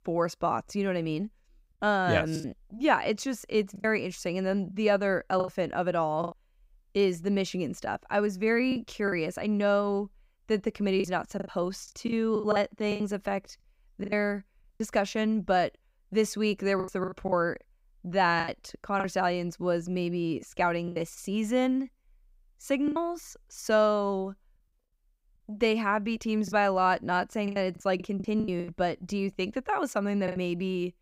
four spots. You know what I mean? Um yes. yeah, it's just it's very interesting. And then the other elephant of it all is the Michigan stuff. I was very curious. I know that the committee's not supposed to let things affect their discussion, but this week there was the report that Connor Stallions was maybe scouting this season signals so they have beat teams by a lot not saying that it's like continued but do you think that that was something that maybe